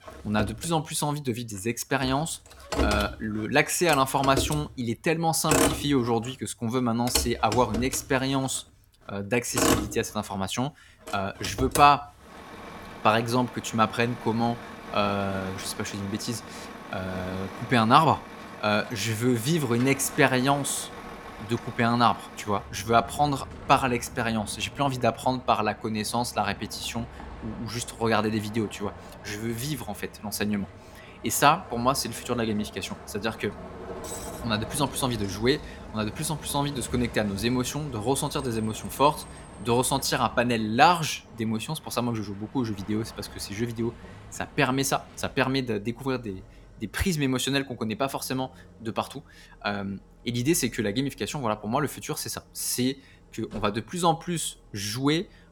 on a de plus en plus envie de vivre des expériences. Euh, l'accès à l'information, il est tellement simplifié aujourd'hui que ce qu'on veut maintenant, c'est avoir une expérience euh, d'accessibilité à cette information. Euh, je veux pas, par exemple, que tu m'apprennes comment euh, – je ne sais pas, je fais une bêtise – euh, couper un arbre, euh, je veux vivre une expérience de couper un arbre, tu vois. Je veux apprendre par l'expérience. J'ai plus envie d'apprendre par la connaissance, la répétition ou, ou juste regarder des vidéos, tu vois. Je veux vivre, en fait, l'enseignement. Et ça, pour moi, c'est le futur de la gamification. C'est-à-dire que on a de plus en plus envie de jouer, on a de plus en plus envie de se connecter à nos émotions, de ressentir des émotions fortes, de ressentir un panel large d'émotions. C'est pour ça, moi, que je joue beaucoup aux jeux vidéo, c'est parce que ces jeux vidéo, ça permet ça, ça permet de découvrir des, des prismes émotionnels qu'on ne connaît pas forcément de partout. Euh, et l'idée, c'est que la gamification, voilà, pour moi, le futur, c'est ça. C'est que on va de plus en plus jouer,